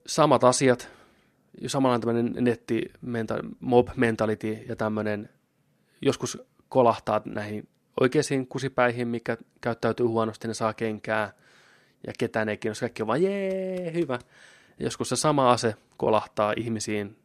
samat asiat, ja samalla tämmöinen netti menta, mob mentality ja tämmöinen joskus kolahtaa näihin oikeisiin kusipäihin, mikä käyttäytyy huonosti, ne saa kenkää ja ketään ei kiinnosta, kaikki on vaan jee, hyvä. joskus se sama ase kolahtaa ihmisiin,